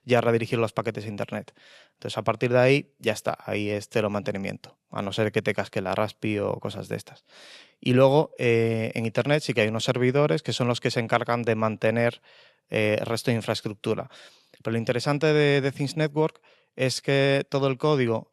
ya redirigir los paquetes a Internet. Entonces, a partir de ahí, ya está, ahí este lo mantenimiento, a no ser que te casque la Raspi o cosas de estas. Y luego eh, en Internet sí que hay unos servidores que son los que se encargan de mantener eh, el resto de infraestructura. Pero lo interesante de, de Things Network es que todo el código,